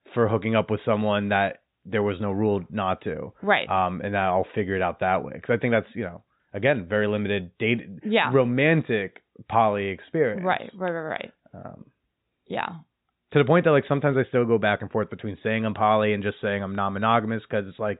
for hooking up with someone that there was no rule not to, right? Um, and I'll figure it out that way because I think that's you know, again, very limited date, yeah, romantic poly experience, right, right, right, right. Um, yeah. To the point that, like, sometimes I still go back and forth between saying I'm poly and just saying I'm non monogamous because it's